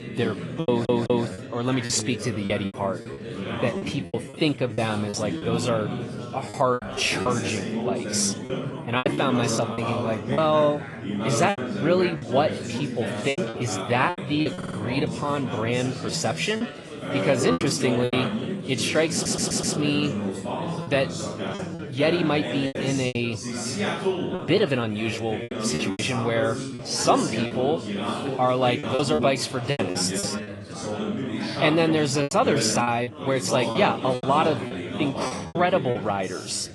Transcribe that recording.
they're both, or let me just speak to the Yeti part that people think of them as like those are hard charging bikes. And I found myself thinking, like, well, is that really what people think? Is that the agreed upon brand perception? Because interestingly, it strikes me that Yeti might be in a bit of an unusual situation where some people are like, those are bikes for dentists. And then there's this other side where it's like, yeah, a lot of incredible riders